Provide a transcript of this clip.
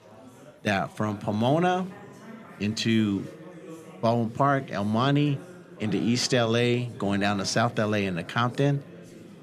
that from Pomona into Baldwin Park, El Monte into East LA going down to South LA into Compton